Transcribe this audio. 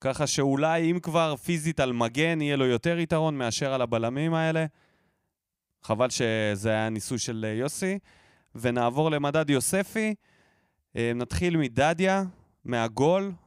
ככה שאולי אם כבר פיזית על מגן יהיה לו יותר יתרון מאשר על הבלמים האלה. חבל שזה היה ניסוי של יוסי. ונעבור למדד יוספי. נתחיל מדדיה, מהגול,